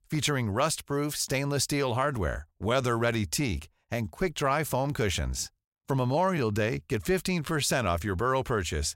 featuring rust-proof stainless steel hardware, weather-ready teak, and quick-dry foam cushions. For Memorial Day, get 15% off your Burrow purchase